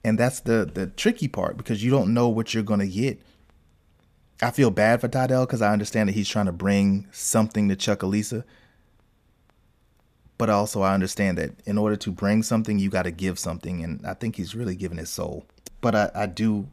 and that's the the tricky part because you don't know what you're gonna get I feel bad for Tadell because I understand that he's trying to bring something to Lisa but also I understand that in order to bring something, you got to give something, and I think he's really given his soul. But I, I do